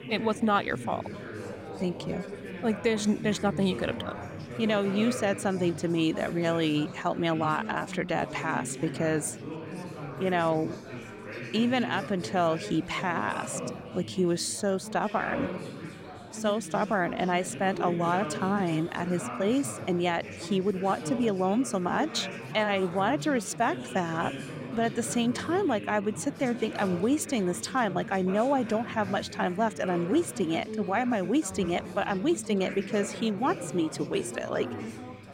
It was not your fault. Thank you. Like there's there's nothing you could have done. You know, you said something to me that really helped me a lot after dad passed because you know, even up until he passed, like he was so stubborn. So stubborn, and I spent a lot of time at his place and yet he would want to be alone so much, and I wanted to respect that but at the same time like i would sit there and think i'm wasting this time like i know i don't have much time left and i'm wasting it why am i wasting it but i'm wasting it because he wants me to waste it like